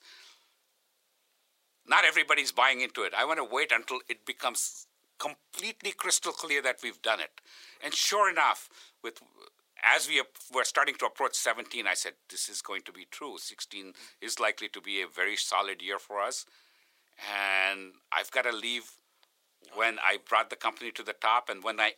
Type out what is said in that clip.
not everybody's buying into it i want to wait until it becomes completely crystal clear that we've done it right. and sure enough with as we were starting to approach 17 i said this is going to be true 16 mm-hmm. is likely to be a very solid year for us and i've got to leave when I brought the company to the top, and when I